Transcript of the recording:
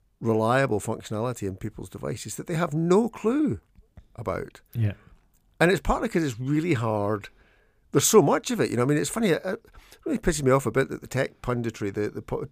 reliable functionality in people's devices that they have no clue about. yeah. And it's partly because it's really hard. There's so much of it, you know? I mean, it's funny, it really pisses me off a bit that the tech punditry, the, the